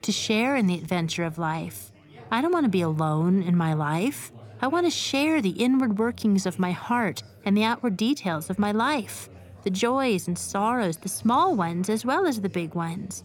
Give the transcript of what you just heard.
to share in the adventure of life. I don't want to be alone in my life. I want to share the inward workings of my heart and the outward details of my life, the joys and sorrows, the small ones as well as the big ones.